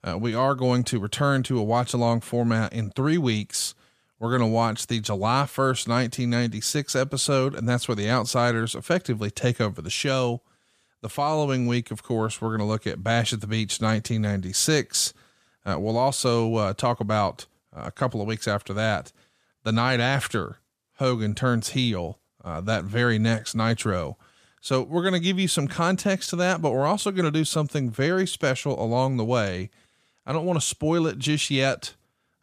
Uh, we are going to return to a watch along format in three weeks. We're going to watch the July 1st, 1996 episode. And that's where the outsiders effectively take over the show. The following week, of course, we're going to look at Bash at the Beach 1996. Uh, we'll also uh, talk about. Uh, a couple of weeks after that, the night after Hogan turns heel, uh, that very next Nitro. So, we're going to give you some context to that, but we're also going to do something very special along the way. I don't want to spoil it just yet